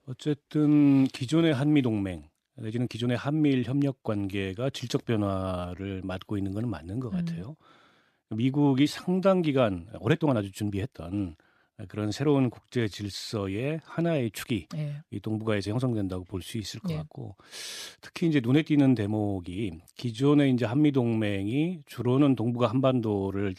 어쨌든 기존의 한미 동맹. 내지는 기존의 한미일 협력관계가 질적 변화를 맞고 있는 거는 맞는 것 같아요 음. 미국이 상당 기간 오랫동안 아주 준비했던 그런 새로운 국제 질서의 하나의 축이 예. 이 동북아에서 형성된다고 볼수 있을 것 예. 같고 특히 이제 눈에 띄는 대목이 기존의 이제 한미 동맹이 주로는 동북아 한반도를